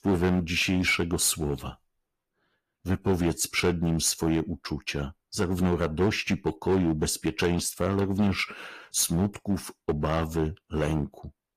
dzisiejszego słowa. Wypowiedz przed Nim swoje uczucia. Zarówno radości, pokoju, bezpieczeństwa, ale również smutków, obawy, lęku.